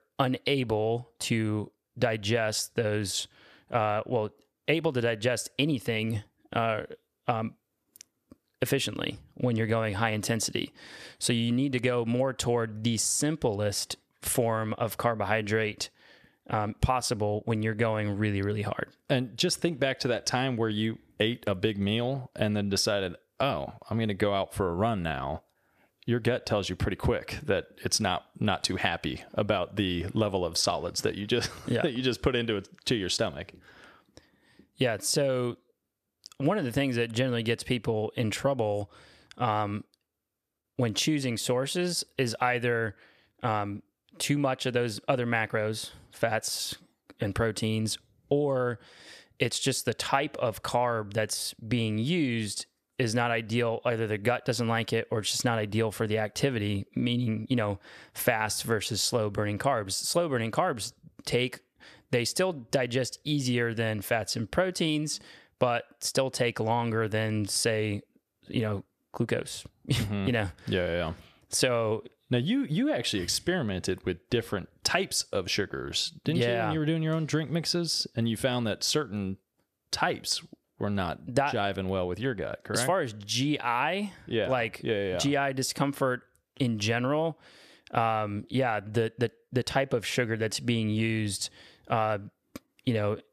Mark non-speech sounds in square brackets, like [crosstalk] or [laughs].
unable to digest those, uh, well, Able to digest anything uh, um, efficiently when you're going high intensity, so you need to go more toward the simplest form of carbohydrate um, possible when you're going really, really hard. And just think back to that time where you ate a big meal and then decided, "Oh, I'm going to go out for a run now." Your gut tells you pretty quick that it's not not too happy about the level of solids that you just yeah. [laughs] that you just put into it to your stomach. Yeah. So one of the things that generally gets people in trouble um, when choosing sources is either um, too much of those other macros, fats and proteins, or it's just the type of carb that's being used is not ideal. Either the gut doesn't like it or it's just not ideal for the activity, meaning, you know, fast versus slow burning carbs. Slow burning carbs take they still digest easier than fats and proteins but still take longer than say you know glucose [laughs] mm-hmm. you know yeah yeah so now you you actually experimented with different types of sugars didn't yeah. you when you were doing your own drink mixes and you found that certain types were not that, jiving well with your gut correct as far as gi yeah. like yeah, yeah, yeah. gi discomfort in general um, yeah the, the the type of sugar that's being used uh you know